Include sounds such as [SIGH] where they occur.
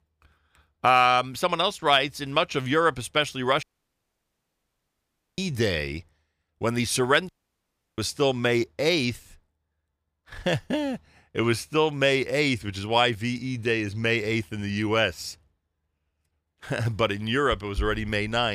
Um, someone else writes, in much of Europe, especially Russia, Day. When the surrender was still May 8th. [LAUGHS] it was still May 8th, which is why VE Day is May 8th in the U.S. [LAUGHS] but in Europe, it was already May